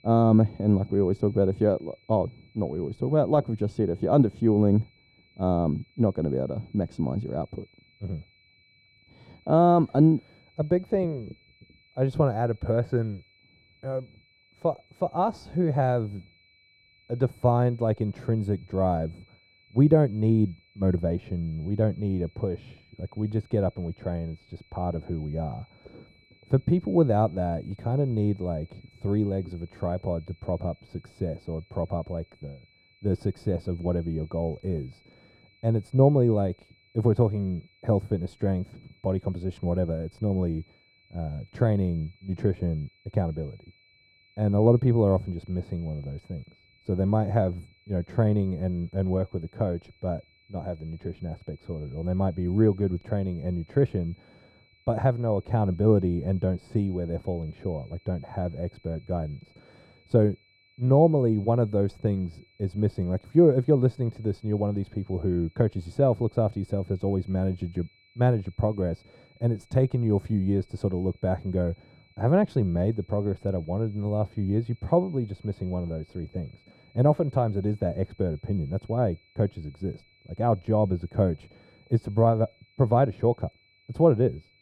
Um, and like we always talk about, if you're, l- oh, not we always talk about, like we've just said, if you're under fueling, um, you're not going to be able to maximize your output. Mm-hmm. Um, and a big thing, I just want to add a person. Uh, for, for us who have a defined like intrinsic drive, we don't need motivation. We don't need a push. Like we just get up and we train. It's just part of who we are for people without that you kind of need like three legs of a tripod to prop up success or prop up like the the success of whatever your goal is and it's normally like if we're talking health fitness strength body composition whatever it's normally uh, training nutrition accountability and a lot of people are often just missing one of those things so they might have you know training and and work with a coach but not have the nutrition aspect sorted or they might be real good with training and nutrition but have no accountability and don't see where they're falling short. Like don't have expert guidance. So normally one of those things is missing. Like if you're if you're listening to this and you're one of these people who coaches yourself, looks after yourself, has always managed your manage your progress, and it's taken you a few years to sort of look back and go, I haven't actually made the progress that I wanted in the last few years. You're probably just missing one of those three things. And oftentimes it is that expert opinion. That's why coaches exist. Like our job as a coach is to provide a, provide a shortcut. That's what it is.